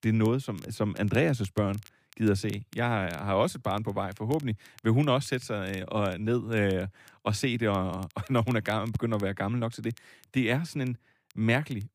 det er noget som som Andreas børn gider se. Jeg har, har også et barn på vej forhåbentlig vil hun også sætte sig øh, og ned øh, og se det og, og når hun er gammel begynder at være gammel nok til det. Det er sådan en mærkelig